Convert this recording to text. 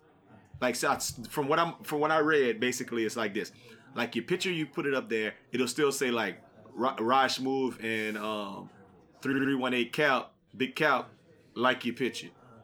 like so I, from what i from what I read, basically it's like this: like your picture, you put it up there, it'll still say like R- Raj move and um, three one eight cap, big cap like your picture,